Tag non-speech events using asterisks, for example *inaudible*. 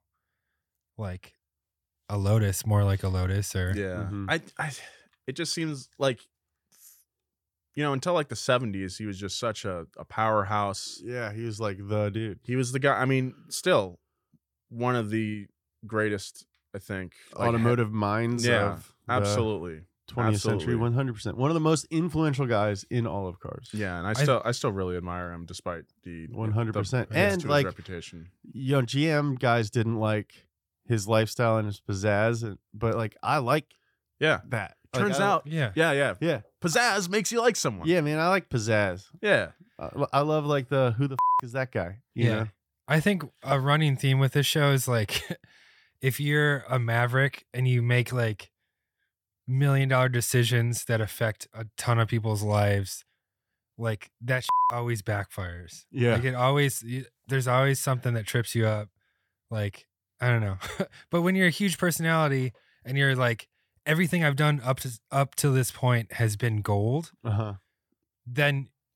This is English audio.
like a lotus more like a lotus, or yeah mm-hmm. I, I it just seems like you know until like the seventies he was just such a a powerhouse, yeah, he was like the dude he was the guy I mean still one of the greatest I think like automotive ha- minds, yeah, of the- absolutely. 20th Absolutely. century, 100%. One of the most influential guys in all of cars. Yeah. And I still, I, I still really admire him despite the 100% the, and like reputation. Yo, know, GM guys didn't like his lifestyle and his pizzazz. But like, I like yeah, that. Like, Turns out, yeah. Yeah. Yeah. Yeah. Pizzazz makes you like someone. Yeah. Man, I like pizzazz. Yeah. Uh, I love like the who the f- is that guy? You yeah. Know? I think a running theme with this show is like, *laughs* if you're a maverick and you make like, Million dollar decisions that affect a ton of people's lives, like that always backfires. Yeah, like it always. You, there's always something that trips you up. Like I don't know, *laughs* but when you're a huge personality and you're like, everything I've done up to up to this point has been gold, uh-huh. then